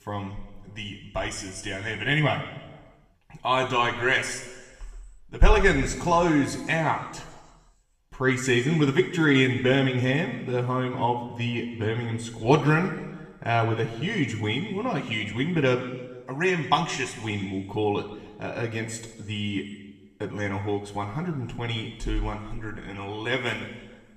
from the bases down there, but anyway, I digress. The Pelicans close out preseason with a victory in Birmingham, the home of the Birmingham squadron, uh, with a huge win. Well, not a huge win, but a, a rambunctious win, we'll call it, uh, against the Atlanta Hawks, 120 to 111.